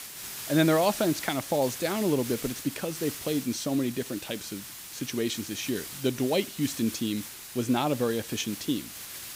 and then their offense kind of falls down a little bit. But it's because they've played in so many different types of situations this year. The Dwight Houston team was not a very efficient team.